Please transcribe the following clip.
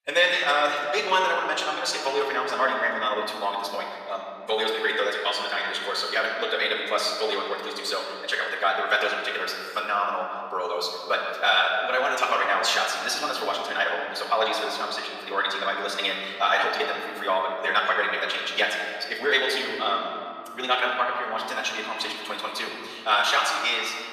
and then uh, the big one that i want to mention i'm going to skip volio for now because i'm already rambling on a little too long at this point um, Volio has been great, though. That's an awesome Italian edition for us. So, if you haven't looked up AW Plus Volio imports, please do so and check out what they've got. The Rivettos, in particular, are some phenomenal Barolos. But uh, what I wanted to talk about right now is Shotzi. And this is one that's for Washington and Idaho only. So, apologies for this conversation for the Oregon team that might be listening in. Uh, I had hoped to get them for free, y'all, free but they're not quite ready to make that change yet. So if we're able to. Um, Really knock it out of the park up here in Washington. That should be a conversation for 2022. Uh, Shotzi is uh,